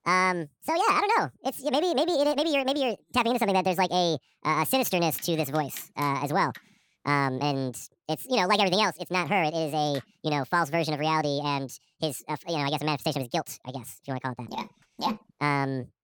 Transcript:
so yeah, I don't know. It's yeah, maybe, maybe it, maybe you're, maybe you're tapping into something that there's like a uh, a sinisterness to this voice uh as well. Um And it's you know like everything else, it's not her. It is a you know false version of reality and his uh, you know I guess a manifestation of his guilt. I guess if you want to call it that. Yeah. Yeah. Um